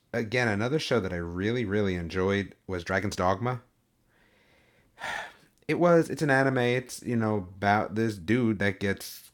again, another show that I really, really enjoyed was Dragon's Dogma. It was, it's an anime, it's, you know, about this dude that gets